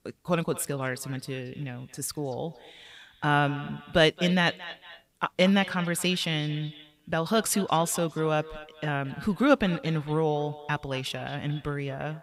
quote unquote skilled artists who went to you know to school, um, but in that in that conversation, Bell Hooks who also grew up. Um, who grew up in, in rural Appalachia in Berea,